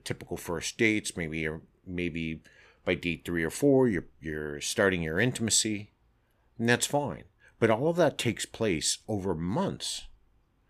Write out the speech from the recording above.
typical first dates, maybe, or maybe by date 3 or 4 you're you're starting your intimacy and that's fine but all of that takes place over months